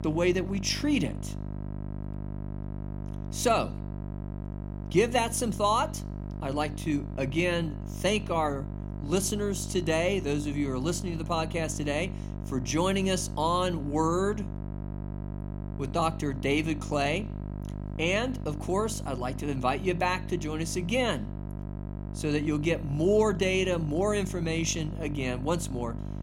the way that we treat it. So, give that some thought. I'd like to again thank our listeners today, those of you who are listening to the podcast today, for joining us on Word. With Dr. David Clay. And of course, I'd like to invite you back to join us again so that you'll get more data, more information again, once more,